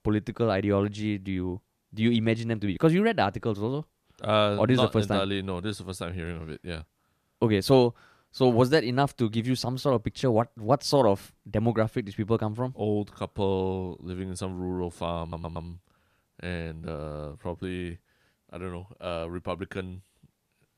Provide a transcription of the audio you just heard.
political ideology do you do you imagine them to be? Because you read the articles also, uh, or this not is the first entirely, time? No, this is the first time hearing of it. Yeah. Okay, so so was that enough to give you some sort of picture? What what sort of demographic these people come from? Old couple living in some rural farm, and uh probably I don't know a Republican.